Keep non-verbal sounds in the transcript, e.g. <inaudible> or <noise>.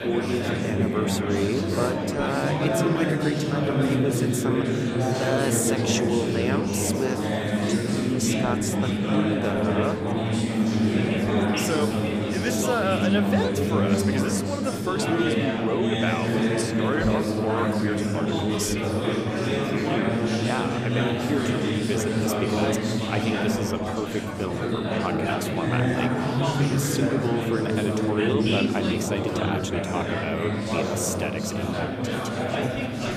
anniversary, but uh, it seemed like a great time to revisit some bisexual vamps with Tony Scott's *The Hunger*. <sighs> so. This is a, an event for us because this is one of the first movies we wrote about when we started our horror queers articles. Hmm. Yeah, I've been eager to revisit this because I think this is a perfect film for podcast format. Like, it was suitable for an editorial, but I'm excited to actually talk about the aesthetics in more detail.